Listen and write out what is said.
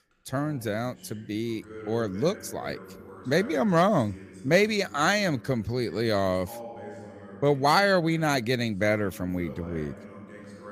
turns out to be or looks like? Maybe I'm wrong. Maybe I am completely off. But why are we not getting better from week to week?